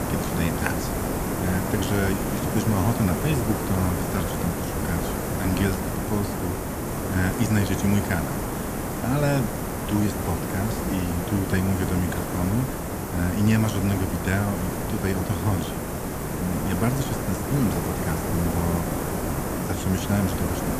kiedy się daje ads. Także, jeśli ktoś ma ochotę na Facebook, to wystarczy tam poszukać angielski po polsku i znajdziecie mój kanał. Ale tu jest podcast i tutaj mówię do mikrofonu i nie ma żadnego wideo i tutaj o to chodzi. Ja bardzo się stęskiłem za podcastem, bo zawsze myślałem, że to właśnie